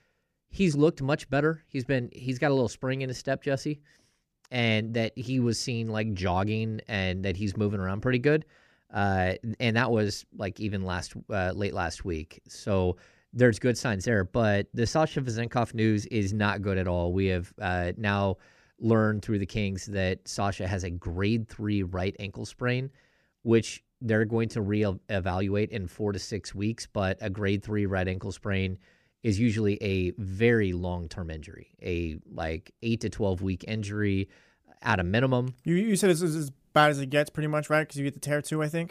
he's looked much better. He's been he's got a little spring in his step, Jesse, and that he was seen like jogging and that he's moving around pretty good. Uh, and that was like even last uh, late last week. So there's good signs there, but the Sasha Vazenkov news is not good at all. We have uh, now learned through the Kings that Sasha has a grade three right ankle sprain, which they're going to reevaluate in four to six weeks. But a grade three right ankle sprain is usually a very long term injury, a like eight to twelve week injury, at a minimum. You, you said this is bad as it gets pretty much right because you get the tear too i think